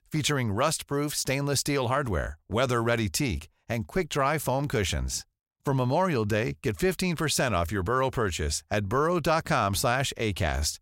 featuring rust-proof stainless steel hardware, weather-ready teak, and quick-dry foam cushions. For Memorial Day, get 15% off your Burrow purchase at burrow.com acast